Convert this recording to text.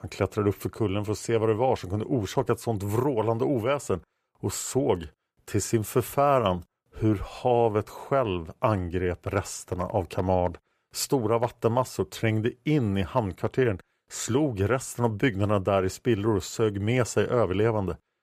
klättrade upp för kullen för att se vad det var som kunde orsaka ett sånt vrålande oväsen och såg till sin förfäran hur havet själv angrep resterna av kamad. Stora vattenmassor trängde in i handkvarteren. Slog resten av byggnaderna där i spillror och sög med sig överlevande